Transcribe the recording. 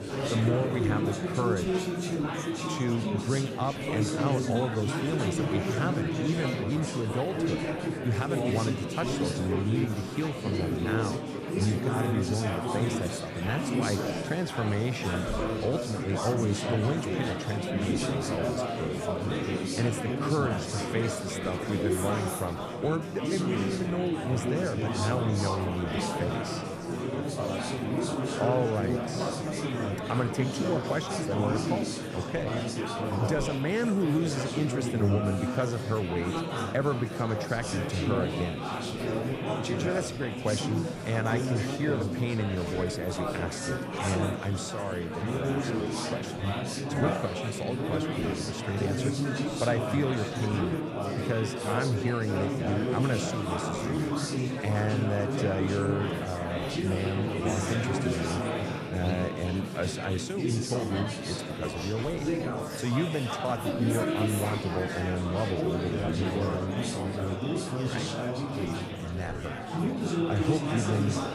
the more we have the courage to bring up and out all of those feelings that we haven't even into adulthood. You haven't wanted to touch those and you're needing to heal from them now. And you've got to be willing to face that stuff. And that's why transformation ultimately always the linchpin of transformation is always courage. And it's the courage to face the stuff we've been running from, or that maybe we didn't even know was there, but now we know we need to face. All right. I'm going to take two more questions, then we're going to call it. Okay. Does a man who loses interest in a woman because of her weight ever become attracted to her again? Ginger, that's a great question. And I can hear the pain in your voice as you ask it. And I'm sorry that you're asking this question. It's a good question, solid question. I'm going to give it a straight answer, but I feel your pain because I'm hearing that you, I'm going to assume this is you and that uh, your um, man lost interest in you. Uh, and I assume he told you it's because of your weight. So you've been taught that you were unwantable and unlovable the way you were, right? And that hurt. I hope you've been